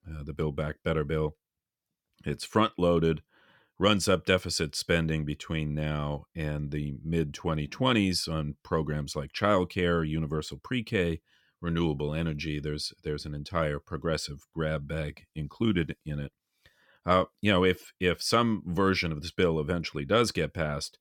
uh, the Build Back Better Bill, it's front loaded runs up deficit spending between now and the mid-2020s on programs like childcare, universal pre-k, renewable energy. There's, there's an entire progressive grab bag included in it. Uh, you know, if, if some version of this bill eventually does get passed,